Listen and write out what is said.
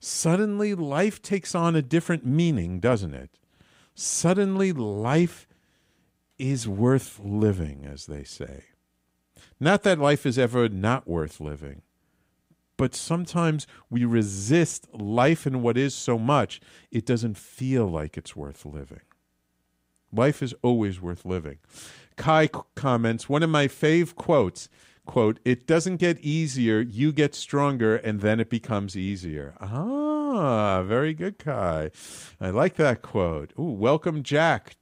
Suddenly, life takes on a different meaning, doesn't it? Suddenly, life. Is worth living, as they say. Not that life is ever not worth living, but sometimes we resist life and what is so much, it doesn't feel like it's worth living. Life is always worth living. Kai comments one of my fave quotes. Quote, it doesn't get easier, you get stronger, and then it becomes easier. Ah, very good, Kai. I like that quote. Ooh, welcome, Jack,